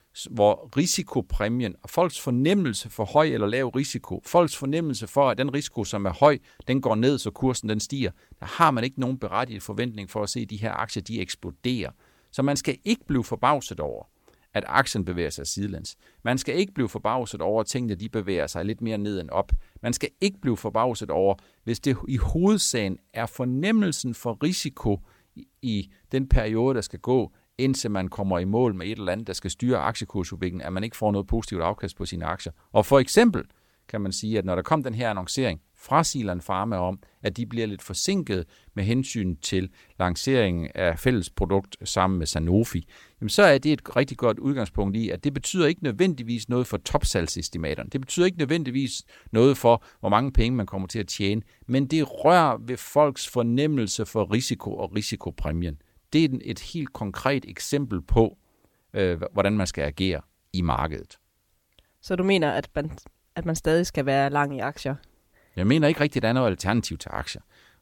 hvor risikopræmien og folks fornemmelse for høj eller lav risiko, folks fornemmelse for, at den risiko, som er høj, den går ned, så kursen den stiger, der har man ikke nogen berettiget forventning for at se, at de her aktier de eksploderer. Så man skal ikke blive forbavset over, at aktien bevæger sig af sidelands. Man skal ikke blive forbavset over, at tingene de bevæger sig lidt mere ned end op. Man skal ikke blive forbavset over, hvis det i hovedsagen er fornemmelsen for risiko, i den periode, der skal gå, indtil man kommer i mål med et eller andet, der skal styre aktiekursudviklingen, at man ikke får noget positivt afkast på sine aktier. Og for eksempel kan man sige, at når der kom den her annoncering fra Siland Pharma om, at de bliver lidt forsinket med hensyn til lanceringen af fælles produkt sammen med Sanofi, jamen så er det et rigtig godt udgangspunkt i, at det betyder ikke nødvendigvis noget for topsalgsestimaterne. Det betyder ikke nødvendigvis noget for, hvor mange penge man kommer til at tjene, men det rører ved folks fornemmelse for risiko og risikopræmien. Det er et helt konkret eksempel på, hvordan man skal agere i markedet. Så du mener, at man, at man stadig skal være lang i aktier? Jeg mener ikke rigtigt, at der er noget alternativ til aktier.